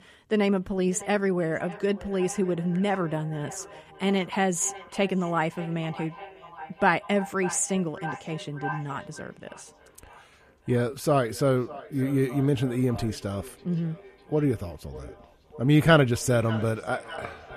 the name of police everywhere, of good police who would have never done this. and it has taken the life of a man who by every single indication did not deserve this. Yeah, sorry. So you, you you mentioned the EMT stuff. Mm-hmm. What are your thoughts on that? I mean, you kind of just said them, but